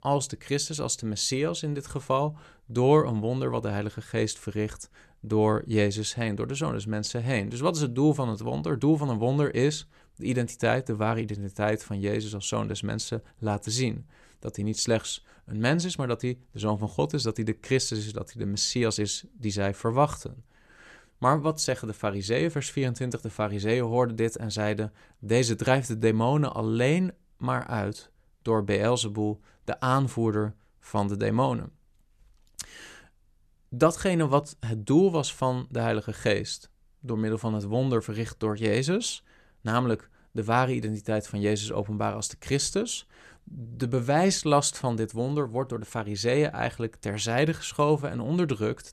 als de Christus, als de Messias in dit geval. door een wonder wat de Heilige Geest verricht door Jezus heen, door de zoon des mensen heen. Dus wat is het doel van het wonder? Het doel van een wonder is de identiteit, de ware identiteit. van Jezus als zoon des mensen laten zien: dat hij niet slechts een mens is, maar dat hij de zoon van God is, dat hij de Christus is, dat hij de Messias is die zij verwachten. Maar wat zeggen de Fariseeën? Vers 24. De Fariseeën hoorden dit en zeiden: Deze drijft de demonen alleen maar uit door Beelzebul, de aanvoerder van de demonen. Datgene wat het doel was van de Heilige Geest door middel van het wonder verricht door Jezus, namelijk de ware identiteit van Jezus openbaar als de Christus, de bewijslast van dit wonder wordt door de Fariseeën eigenlijk terzijde geschoven en onderdrukt